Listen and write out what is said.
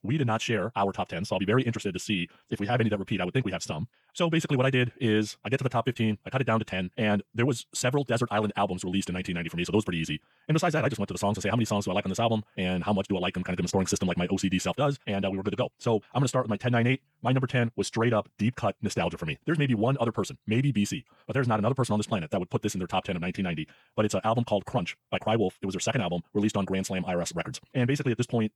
We did not share our top 10, so I'll be very interested to see if we have any that repeat. I would think we have some. So basically what I did is I get to the top 15, I cut it down to 10 and there was several Desert Island albums released in 1990 for me, so those were pretty easy. And besides that, I just went to the songs and say, How many songs do I like on this album? And how much do I like them? Kind of give them a scoring system like my OCD self does. And uh, we were good to go. So I'm going to start with my 1098. My number 10 was straight up deep cut nostalgia for me. There's maybe one other person, maybe BC, but there's not another person on this planet that would put this in their top 10 of 1990. But it's an album called Crunch. By Cry Wolf. It was their second album released on Grand Slam IRS Records. And basically, at this point,